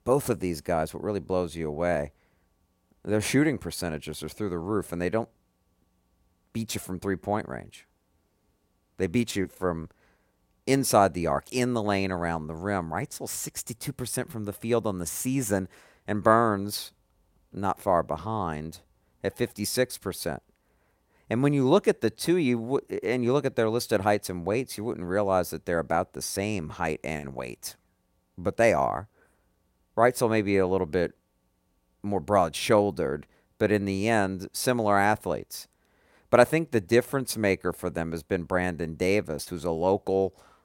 Both of these guys, what really blows you away their shooting percentages are through the roof and they don't beat you from three-point range they beat you from inside the arc in the lane around the rim right so 62% from the field on the season and burns not far behind at 56% and when you look at the two you w- and you look at their listed heights and weights you wouldn't realize that they're about the same height and weight but they are right so maybe a little bit more broad shouldered, but in the end, similar athletes. But I think the difference maker for them has been Brandon Davis, who's a local